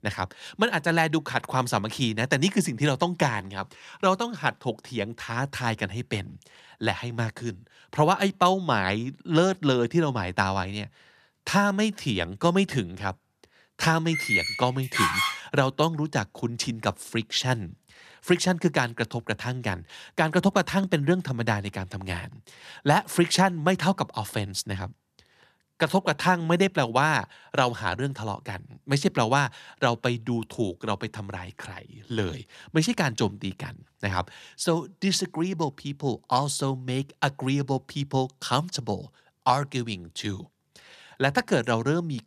นะครับมันอาจจะแลดูขัดความสามัคคีนะแต่นี่คือสิ่งที่เราต้องการครับเราต้องหัดถกเถียงท้าทายกันให้เป็นและให้มากขึ้นเพราะว่าไอ้เป้าหมายเลิศเลยที่เราหมายตาไว้เนี่ยถ้าไม่เถียงก็ไม่ถึงครับถ้าไม่เถียงก็ไม่ถึงเราต้องรู้จักคุ้นชินกับ friction friction คือการกระทบกระทั่งกันการกระทบกระทั่งเป็นเรื่องธรรมดาในการทํางานและ friction ไม่เท่ากับ offense นะครับกระทบกระทั่งไม่ได้แปลว่าเราหาเรื่องทะเลาะกันไม่ใช่แปลว่าเราไปดูถูกเราไปทำลายใครเลยไม่ใช่การโจมตีกันนะครับ so disagreeable people also make agreeable people comfortable arguing too และถ้าเกิดเราเริ่มมี